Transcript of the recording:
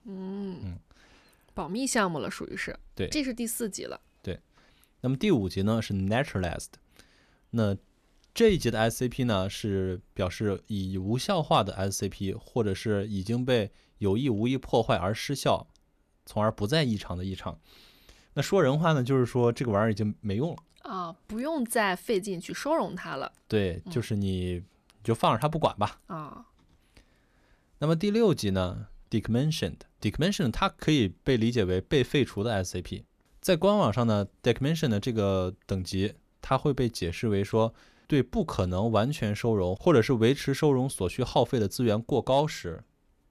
保密项目了，属于是对。这是第四集了。对，那么第五集呢是 naturalized。那这一集的 S C P 呢是表示已无效化的 S C P，或者是已经被有意无意破坏而失效，从而不再异常的异常。那说人话呢，就是说这个玩意儿已经没用了啊，不用再费劲去收容它了。对，就是你你就放着它不管吧。啊、嗯。那么第六集呢？Dimension，Dimension，e Dick d Dick mentioned 它可以被理解为被废除的 SAP。在官网上呢，Dimension 的这个等级，它会被解释为说，对不可能完全收容，或者是维持收容所需耗费的资源过高时